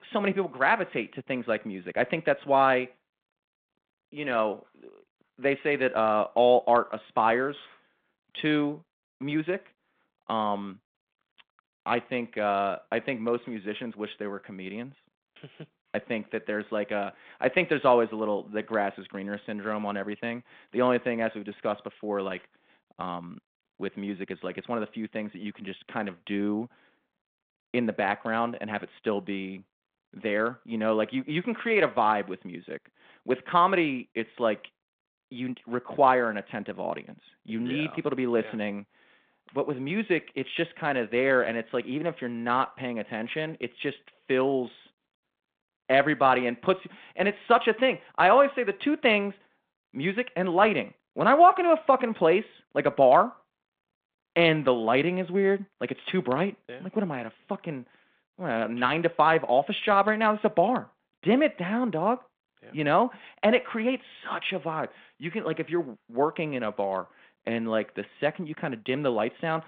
so many people gravitate to things like music i think that's why you know they say that uh, all art aspires to music um, i think uh, i think most musicians wish they were comedians i think that there's like a i think there's always a little the grass is greener syndrome on everything the only thing as we've discussed before like um, with music is like it's one of the few things that you can just kind of do in the background and have it still be there, you know? Like you you can create a vibe with music. With comedy, it's like you require an attentive audience. You need yeah. people to be listening. Yeah. But with music, it's just kind of there and it's like even if you're not paying attention, it just fills everybody and puts and it's such a thing. I always say the two things, music and lighting. When I walk into a fucking place, like a bar, and the lighting is weird, like it's too bright. Yeah. Like, what am I at a fucking at? A nine to five office job right now? This a bar. Dim it down, dog. Yeah. You know. And it creates such a vibe. You can like if you're working in a bar, and like the second you kind of dim the lights down,